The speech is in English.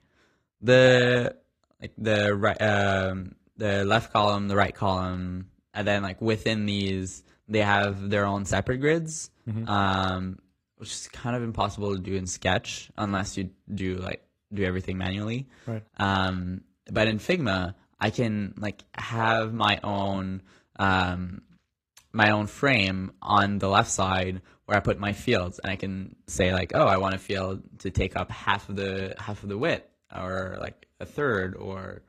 like the right um, the left column, the right column, and then like within these they have their own separate grids mm-hmm. um which is kind of impossible to do in sketch unless you do like do everything manually right um but in figma i can like have my own um my own frame on the left side where i put my fields and i can say like oh i want a field to take up half of the half of the width or like a third or